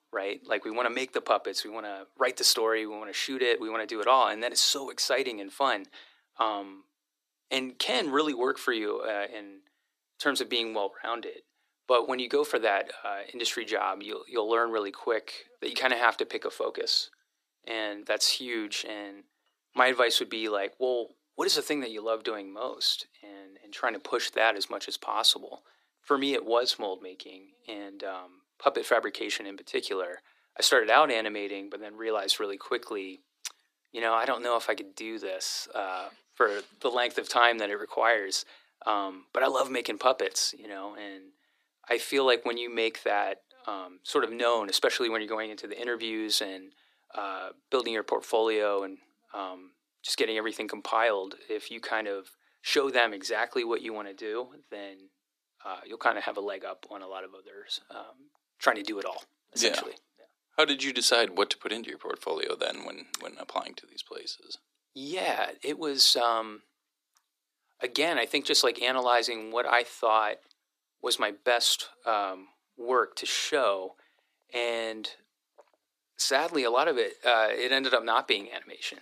right, like we want to make the puppets, we want to write the story, we want to shoot it, we want to do it all, and that is so exciting and fun. Um, and can really work for you uh, in terms of being well rounded. But when you go for that uh, industry job, you'll, you'll learn really quick that you kind of have to pick a focus. And that's huge. And my advice would be like, well, what is the thing that you love doing most? And, and trying to push that as much as possible. For me, it was mold making and um, puppet fabrication in particular. I started out animating, but then realized really quickly, you know, I don't know if I could do this. Uh, for the length of time that it requires, um, but I love making puppets, you know. And I feel like when you make that um, sort of known, especially when you're going into the interviews and uh, building your portfolio and um, just getting everything compiled, if you kind of show them exactly what you want to do, then uh, you'll kind of have a leg up on a lot of others um, trying to do it all. Essentially, yeah. Yeah. how did you decide what to put into your portfolio then when when applying to these places? Yeah, it was. Um, again, I think just like analyzing what I thought was my best um, work to show, and sadly, a lot of it uh, it ended up not being animation.